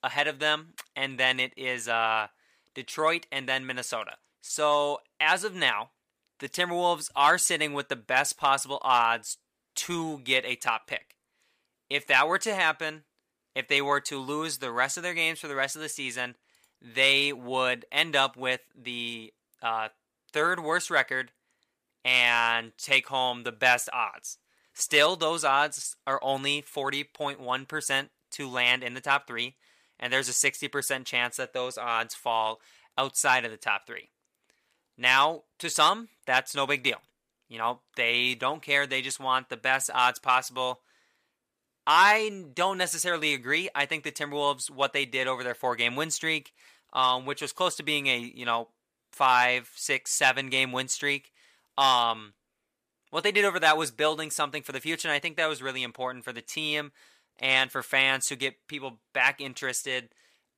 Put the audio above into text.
ahead of them, and then it is uh Detroit and then Minnesota. So as of now, the Timberwolves are sitting with the best possible odds to get a top pick. If that were to happen, if they were to lose the rest of their games for the rest of the season, they would end up with the uh, third worst record and take home the best odds. Still, those odds are only 40.1% to land in the top three, and there's a 60% chance that those odds fall outside of the top three. Now, to some, that's no big deal. You know, they don't care. They just want the best odds possible. I don't necessarily agree. I think the Timberwolves, what they did over their four game win streak, um, which was close to being a, you know, five, six, seven game win streak, um, what they did over that was building something for the future. And I think that was really important for the team and for fans to get people back interested